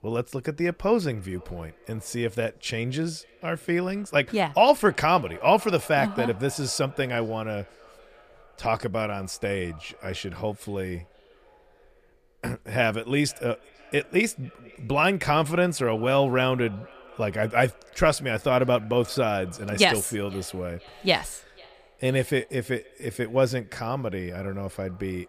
Well, let's look at the opposing viewpoint and see if that changes our feelings. Like yeah. all for comedy, all for the fact uh-huh. that if this is something I want to talk about on stage, I should hopefully have at least a, at least blind confidence or a well-rounded. Like I, I trust me, I thought about both sides, and I yes. still feel this way. Yes. And if it if it if it wasn't comedy, I don't know if I'd be